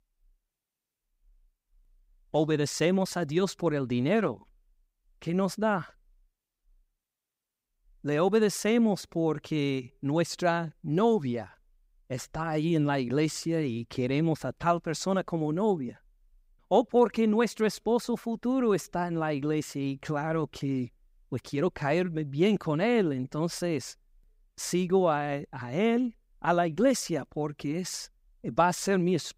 Obedecemos a Dios por el dinero que nos da. Le obedecemos porque nuestra novia está ahí en la iglesia y queremos a tal persona como novia. O porque nuestro esposo futuro está en la iglesia y claro que quiero caerme bien con él, entonces sigo a, a él. A la iglesia porque es va a ser mi